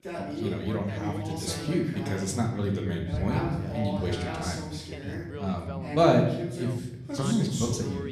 you know, you don't have to dispute because it's not really the main point yeah. and you'd waste your time. Yeah. Um, but if sometimes books that you